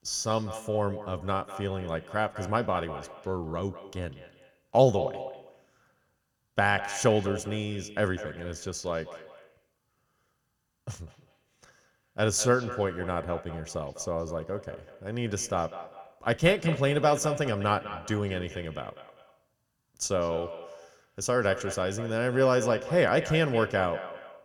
some form of not feeling like crap cuz my body was broken all the way back shoulders knees everything and it's just like at a certain point you're not helping yourself so i was like okay i need to stop i can't complain about something i'm not doing anything about so i started exercising and then i realized like hey i can work out